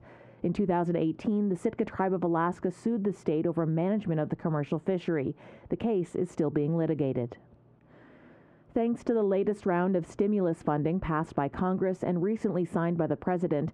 In 2018, the Sitka Tribe of Alaska sued the state over management of the commercial fishery. The case is still being litigated. Thanks to the latest round of stimulus funding passed by Congress and recently signed by the President,